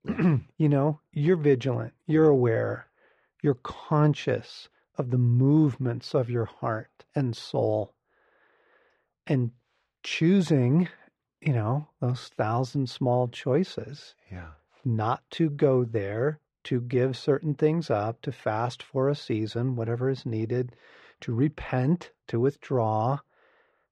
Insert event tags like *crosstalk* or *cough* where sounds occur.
*clears throat* you know, you're vigilant. You're aware. You're conscious of the movements of your heart and soul, and choosing, you know, those thousand small choices, yeah. not to go there. To give certain things up, to fast for a season, whatever is needed, to repent, to withdraw,